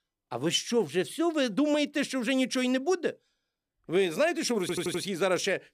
А ви що, вже все? Ви думаєте, що вже нічого і не буде? Ви знаєте, що в Росії зараз ще